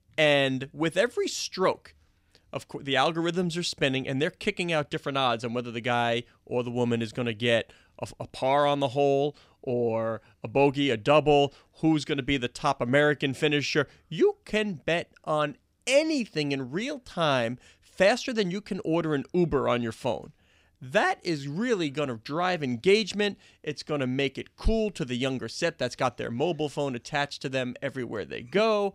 and with every stroke of course the algorithms are spinning and they're kicking out different odds on whether the guy or the woman is going to get a par on the hole or a bogey, a double, who's going to be the top American finisher? You can bet on anything in real time faster than you can order an Uber on your phone. That is really going to drive engagement. It's going to make it cool to the younger set that's got their mobile phone attached to them everywhere they go.